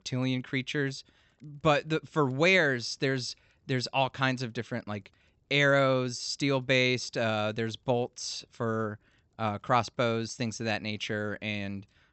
creatures. But the, for wares, there's there's all kinds of different like arrows steel based uh, there's bolts for uh, crossbows things of that nature and